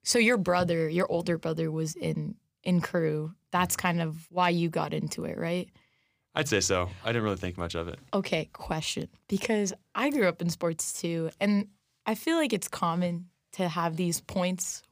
so your brother your older brother was in, in crew that's kind of why you got into it right i'd say so i didn't really think much of it okay question because i grew up in sports too and i feel like it's common to have these points